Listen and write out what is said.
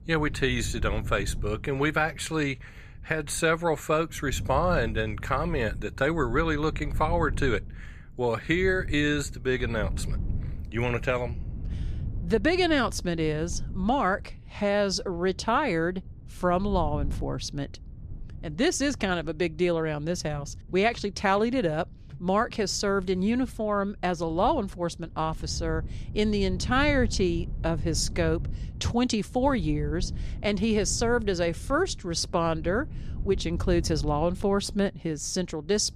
Yeah, we teased it on Facebook and we've actually had several folks respond and comment that they were really looking forward to it. Well, here is the big announcement. You want to tell them? The big announcement is Mark has retired from law enforcement. And this is kind of a big deal around this house. We actually tallied it up. Mark has served in uniform as a law enforcement officer in the entirety of his scope 24 years. And he has served as a first responder, which includes his law enforcement, his central